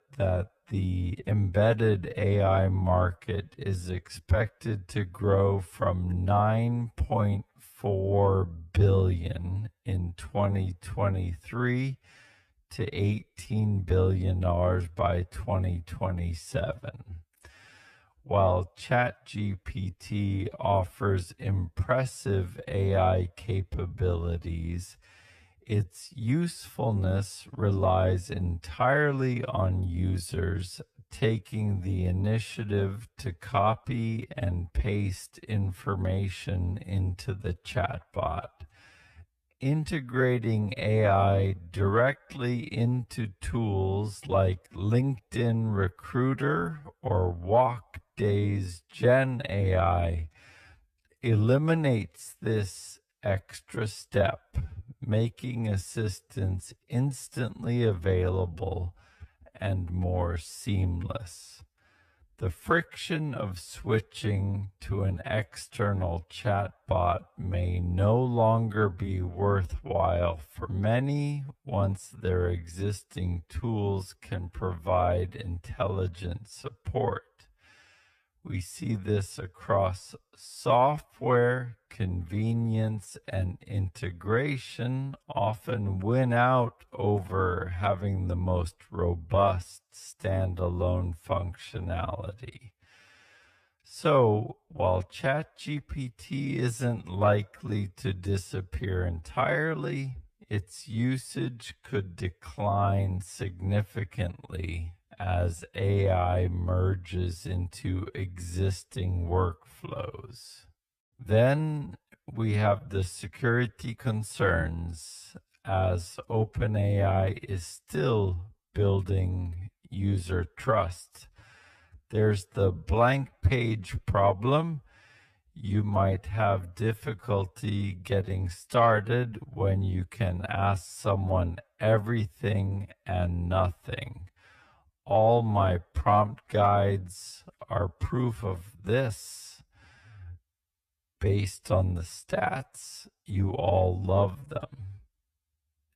that the embedded ai market is expected to grow from 9.4 billion in 2023 to $18 billion by 2027 while ChatGPT offers impressive AI capabilities, its usefulness relies entirely on users taking the initiative to copy and paste information into the chatbot. Integrating AI directly into tools like LinkedIn Recruiter or Walk Days Gen AI eliminates this extra step, making assistance instantly available and more seamless. The friction of switching to an external chatbot may no longer be worthwhile for many once their existing tools can provide intelligent support. We see this across software, convenience, and integration often win out over having the most robust standalone functionality. So, while ChatGPT isn't likely to disappear entirely, its usage could decline significantly as AI merges into existing workflows. Then we have the security concerns, as OpenAI is still building user trust. There's the blank page problem. You might have difficulty getting started when you can ask someone everything and nothing. All my prompt guides are proof of this based on the stats. You all love them.